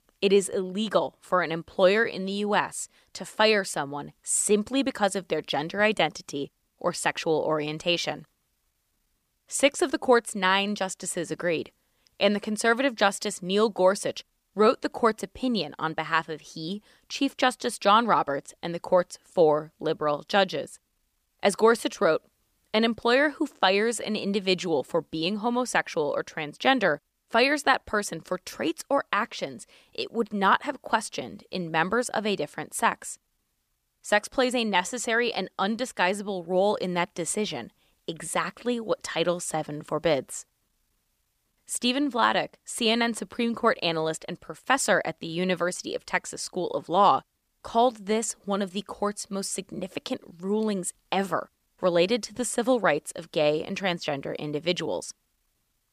it is illegal for an employer in the U.S. to fire someone simply because of their gender identity or sexual orientation. Six of the court's nine justices agreed, and the conservative justice Neil Gorsuch wrote the court's opinion on behalf of he, Chief Justice John Roberts, and the court's four liberal judges. As Gorsuch wrote, an employer who fires an individual for being homosexual or transgender fires that person for traits or actions it would not have questioned in members of a different sex. Sex plays a necessary and undisguisable role in that decision. Exactly what Title VII forbids. Stephen Vladek, CNN Supreme Court analyst and professor at the University of Texas School of Law, called this one of the court's most significant rulings ever related to the civil rights of gay and transgender individuals,